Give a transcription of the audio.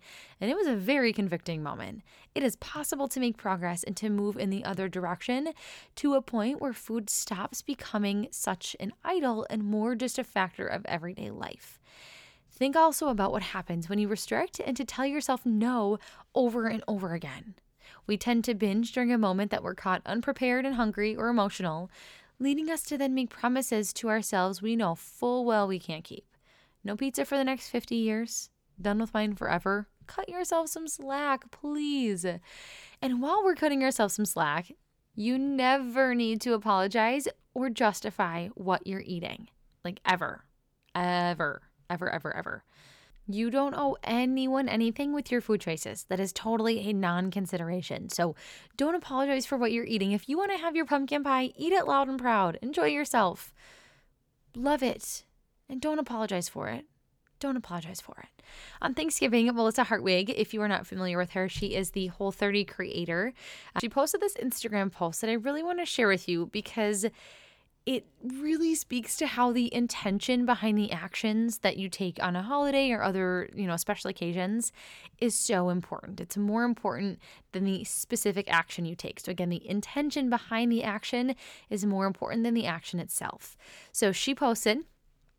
and it was a very convicting moment. It is possible to make progress and to move in the other direction to a point where food stops becoming such an idol and more just a factor of everyday life. Think also about what happens when you restrict and to tell yourself no over and over again. We tend to binge during a moment that we're caught unprepared and hungry or emotional. Leading us to then make promises to ourselves we know full well we can't keep. No pizza for the next 50 years, done with wine forever. Cut yourself some slack, please. And while we're cutting ourselves some slack, you never need to apologize or justify what you're eating, like ever, ever, ever, ever, ever. You don't owe anyone anything with your food choices. That is totally a non consideration. So don't apologize for what you're eating. If you want to have your pumpkin pie, eat it loud and proud. Enjoy yourself. Love it. And don't apologize for it. Don't apologize for it. On Thanksgiving, Melissa Hartwig, if you are not familiar with her, she is the Whole30 creator. She posted this Instagram post that I really want to share with you because. It really speaks to how the intention behind the actions that you take on a holiday or other, you know, special occasions, is so important. It's more important than the specific action you take. So again, the intention behind the action is more important than the action itself. So she posted,